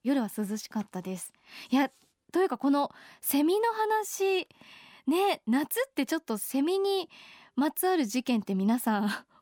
夜は涼しかったですね、夏ってちょっとセミにまつわる事件って皆さん